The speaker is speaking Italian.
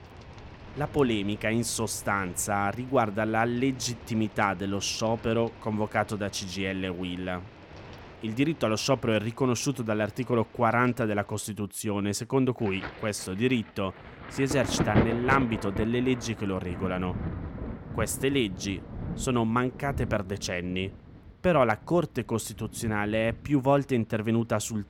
La polemica in sostanza riguarda la legittimità dello sciopero convocato da CGL Will. Il diritto allo sciopero è riconosciuto dall'articolo 40 della Costituzione, secondo cui questo diritto si esercita nell'ambito delle leggi che lo regolano. Queste leggi sono mancate per decenni, però la Corte Costituzionale è più volte intervenuta sul